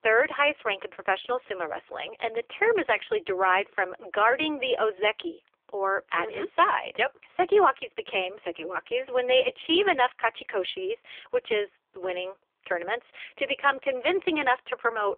third highest rank in professional sumo wrestling, and the term is actually derived from guarding the Ozeki or at mm-hmm. his side yep sekiwakis became sekiwakis when they achieve enough kachikoshis which is winning tournaments to become convincing enough to